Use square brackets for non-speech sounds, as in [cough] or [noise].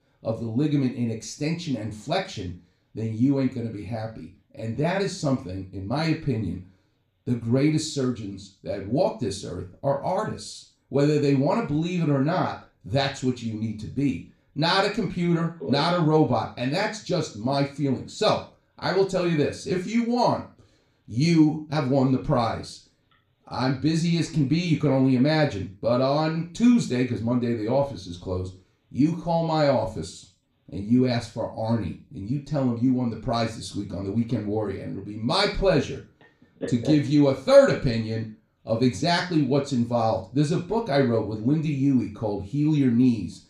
of the ligament in extension and flexion, then you ain't gonna be happy. And that is something, in my opinion, the greatest surgeons that walk this earth are artists. Whether they wanna believe it or not, that's what you need to be. Not a computer, not a robot. And that's just my feeling. So I will tell you this. If you want, you have won the prize. I'm busy as can be, you can only imagine. But on Tuesday, because Monday the office is closed, you call my office and you ask for Arnie and you tell him you won the prize this week on the Weekend Warrior. And it'll be my pleasure to [laughs] give you a third opinion of exactly what's involved. There's a book I wrote with Linda Yui called Heal Your Knees.